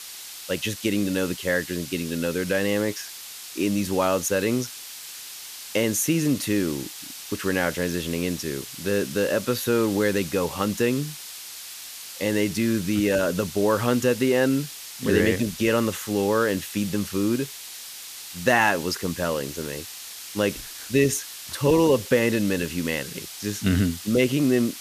like just getting to know the characters and getting to know their dynamics in these wild settings and season two which we're now transitioning into the the episode where they go hunting and they do the uh the boar hunt at the end where right. they make them get on the floor and feed them food. That was compelling to me. Like, this total abandonment of humanity. Just mm-hmm. making them